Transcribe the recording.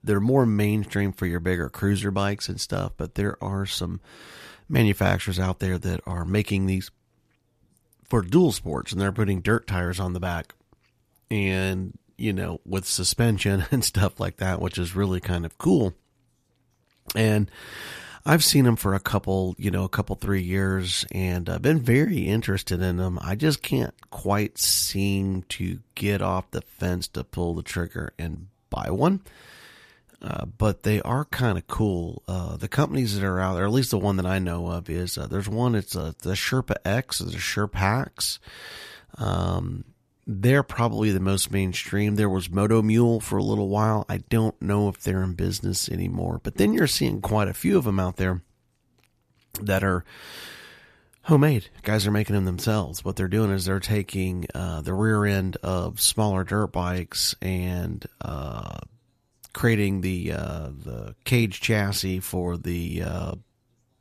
they're more mainstream for your bigger cruiser bikes and stuff. But there are some manufacturers out there that are making these for dual sports and they're putting dirt tires on the back and, you know, with suspension and stuff like that, which is really kind of cool. And I've seen them for a couple, you know, a couple three years, and I've been very interested in them. I just can't quite seem to get off the fence to pull the trigger and buy one. Uh, but they are kind of cool. Uh, the companies that are out there, at least the one that I know of, is uh, there's one. It's a, the Sherpa X, the Sherpax. Um. They're probably the most mainstream. There was Moto Mule for a little while. I don't know if they're in business anymore. But then you're seeing quite a few of them out there that are homemade. Guys are making them themselves. What they're doing is they're taking uh, the rear end of smaller dirt bikes and uh, creating the uh, the cage chassis for the